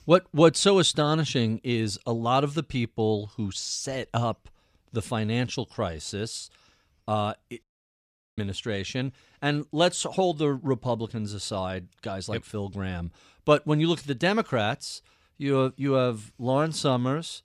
What What's so astonishing is a lot of the people who set up the financial crisis uh, administration—and let's hold the Republicans aside, guys like yep. Phil Graham. But when you look at the Democrats, you have, you have Lawrence Summers,